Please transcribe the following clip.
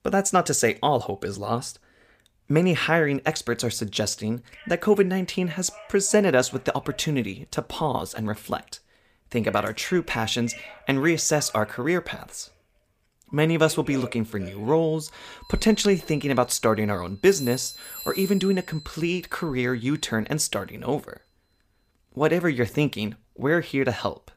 But that's not to say all hope is lost. Many hiring experts are suggesting that COVID 19 has presented us with the opportunity to pause and reflect, think about our true passions, and reassess our career paths. Many of us will be looking for new roles, potentially thinking about starting our own business, or even doing a complete career U turn and starting over whatever you're thinking we're here to help